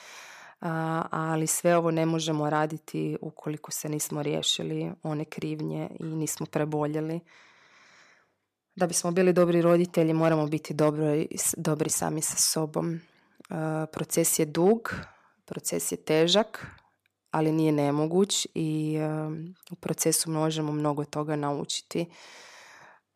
A, ali sve ovo ne možemo raditi ukoliko se nismo riješili one krivnje i nismo preboljeli. Da bismo bili dobri roditelji, moramo biti dobro, dobri sami sa sobom. A, proces je dug, proces je težak, ali nije nemoguć i a, u procesu možemo mnogo toga naučiti.